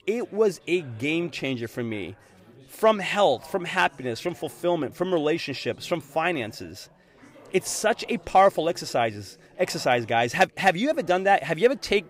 it was a game changer for me from health, from happiness, from fulfillment, from relationships, from finances. It's such a powerful exercises, exercise, guys. Have, have you ever done that? Have you ever take,